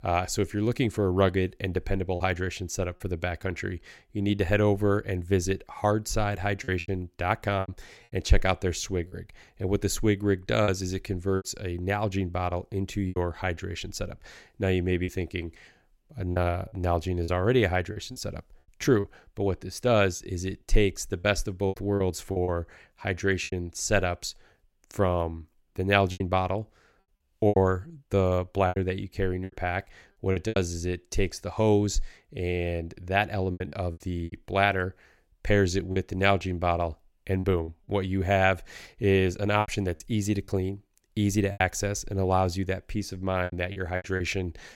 so if you're looking for a rugged and dependable hydration setup for the backcountry, you need to head over and visit HardsideHydration.com and check out their Swig Rig. And what the Swig Rig does is it converts a Nalgene bottle into your hydration setup. Now you may be thinking, a uh, Nalgene is already a hydration setup. True, but what this does is it takes the best of both worlds for hydration setups from the Nalgene bottle or the bladder that you carry in your pack. What it does is it takes the hose and that element of the bladder, pairs it with the Nalgene bottle, and boom. What you have is an option that's easy to clean. Easy to access and allows you that peace of mind that your hydration